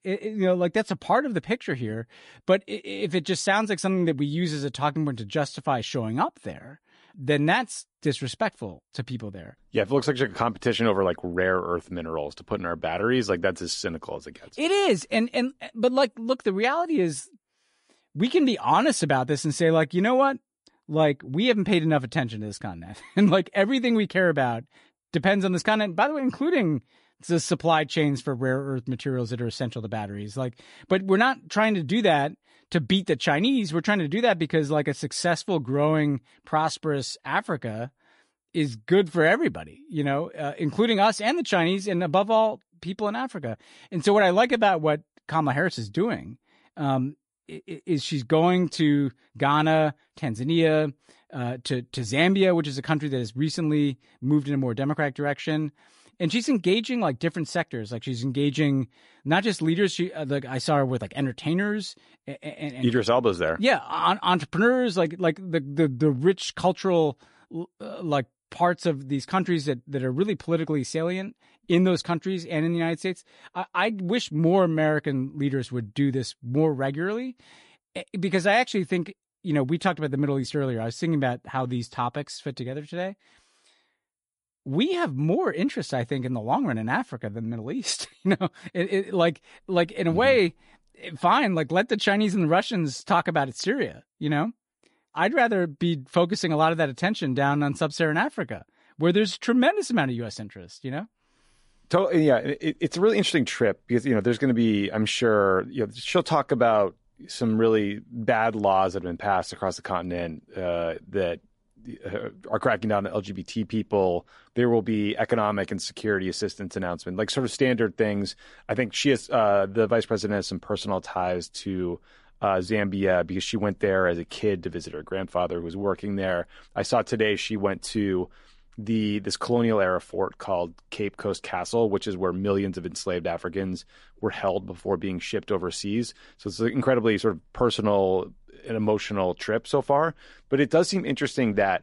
It, it, you know, like, that's a part of the picture here. But if it just sounds like something that we use as a talking point to justify showing up there, then that's disrespectful to people there yeah if it looks like a competition over like rare earth minerals to put in our batteries like that's as cynical as it gets it is and and but like look the reality is we can be honest about this and say like you know what like we haven't paid enough attention to this continent and like everything we care about depends on this continent by the way including the supply chains for rare earth materials that are essential to batteries, like but we 're not trying to do that to beat the chinese we 're trying to do that because, like a successful, growing, prosperous Africa is good for everybody, you know, uh, including us and the Chinese, and above all people in africa and So what I like about what kamala Harris is doing um, is she 's going to ghana, tanzania uh, to to Zambia, which is a country that has recently moved in a more democratic direction. And she's engaging like different sectors. Like she's engaging not just leaders. She like I saw her with like entertainers. And, and, Idris was there. Yeah, on, entrepreneurs. Like like the the the rich cultural uh, like parts of these countries that that are really politically salient in those countries and in the United States. I, I wish more American leaders would do this more regularly, because I actually think you know we talked about the Middle East earlier. I was thinking about how these topics fit together today. We have more interest, I think, in the long run in Africa than the Middle East. You know, it, it, like, like in a mm-hmm. way, fine, like let the Chinese and the Russians talk about Syria, you know, I'd rather be focusing a lot of that attention down on sub-Saharan Africa, where there's a tremendous amount of U.S. interest, you know? Totally. Yeah. It, it's a really interesting trip because, you know, there's going to be, I'm sure, you know, she'll talk about some really bad laws that have been passed across the continent uh, that are cracking down on lgbt people there will be economic and security assistance announcement like sort of standard things i think she is uh, the vice president has some personal ties to uh, zambia because she went there as a kid to visit her grandfather who was working there i saw today she went to the this colonial era fort called Cape Coast Castle, which is where millions of enslaved Africans were held before being shipped overseas. So it's an incredibly sort of personal and emotional trip so far. But it does seem interesting that